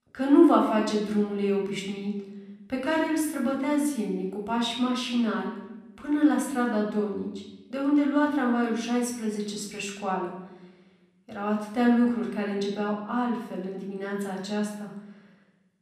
că nu va face drumul ei obișnuit, pe care îl străbătea zilnic cu pași mașinali până la Strada Donici, de unde lua tramvaiul 16 spre școală. Erau atâtea lucruri care începeau altfel în dimineața aceasta.